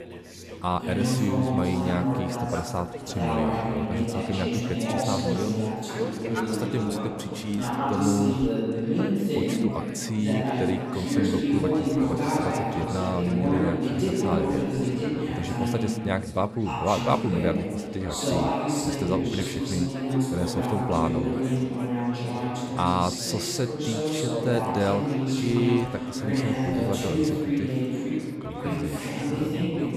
a RSUs mají nějakých 153 milionů, Jo, takže celkem nějakých 516 milionů, což v podstatě musíte přičíst k tomu, počtu akcí, který koncem roku 2021 oni měli nějakých 1,9. No, takže v podstatě nějak 2,5, 2,5 miliardy v podstatě těch akcí, kdybyste vzal úplně všechny, které jsou v tom plánu. A co se týče té délky, tak to se musíme podívat do Executive Compensation.